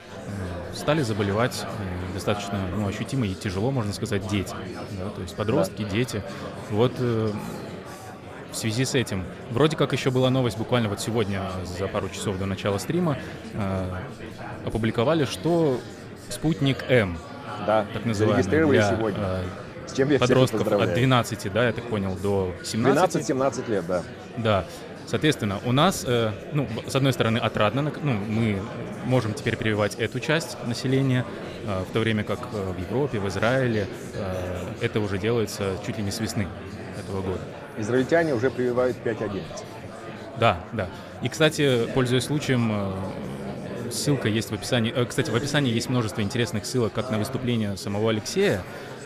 стали заболевать достаточно, ну, ощутимо и тяжело, можно сказать, дети, да, то есть подростки, да. дети. Вот в связи с этим, вроде как, еще была новость буквально вот сегодня, за пару часов до начала стрима, опубликовали, что спутник М, да, так называемый, зарегистрировали для... Сегодня с чем я Подростков всех от 12, да, я так понял, до 17. 12-17 лет, да. Да, соответственно, у нас, ну, с одной стороны, отрадно, ну, мы можем теперь прививать эту часть населения, в то время как в Европе, в Израиле это уже делается чуть ли не с весны этого года. Израильтяне уже прививают 5-11. Да, да. И, кстати, пользуясь случаем, ссылка есть в описании. Кстати, в описании есть множество интересных ссылок, как на выступление самого Алексея,